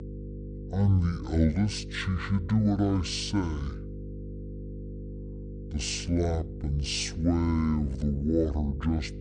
I'm the eldest, she should do what I say. The slap and sway of the water just